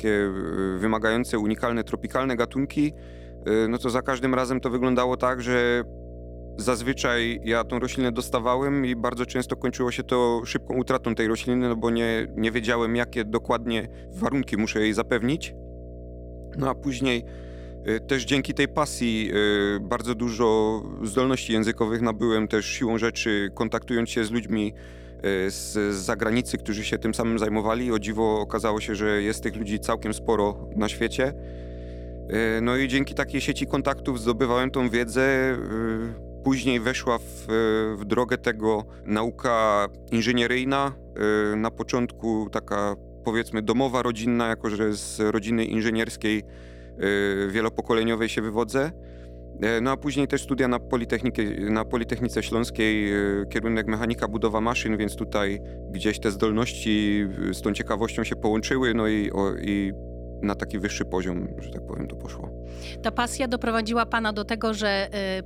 wymagające unikalne tropikalne gatunki. No, to za każdym razem to wyglądało tak, że zazwyczaj ja tą roślinę dostawałem i bardzo często kończyło się to szybką utratą tej rośliny, no bo nie, nie wiedziałem, jakie dokładnie warunki muszę jej zapewnić. No a później też dzięki tej pasji, bardzo dużo zdolności językowych nabyłem też siłą rzeczy, kontaktując się z ludźmi z, z zagranicy, którzy się tym samym zajmowali. O dziwo okazało się, że jest tych ludzi całkiem sporo na świecie. No i dzięki takiej sieci kontaktów zdobywałem tą wiedzę, później weszła w, w drogę tego nauka inżynieryjna, na początku taka powiedzmy domowa, rodzinna, jako że z rodziny inżynierskiej, wielopokoleniowej się wywodzę, no a później też studia na, na Politechnice Śląskiej, kierunek mechanika, budowa maszyn, więc tutaj gdzieś te zdolności z tą ciekawością się połączyły, no i, o, i na taki wyższy poziom, że tak powiem, to poszło. Ta pasja doprowadziła Pana do tego, że